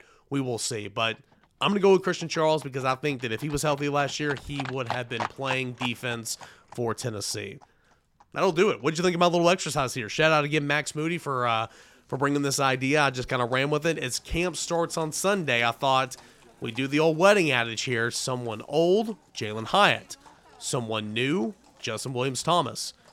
We will see. But I'm gonna go with Christian Charles because I think that if he was healthy last year, he would have been playing defense for Tennessee. That'll do it. What'd you think of my little exercise here? Shout out again, Max Moody, for uh, for bringing this idea. I just kind of ran with it. As camp starts on Sunday, I thought we do the old wedding adage here: someone old, Jalen Hyatt; someone new, Justin Williams Thomas;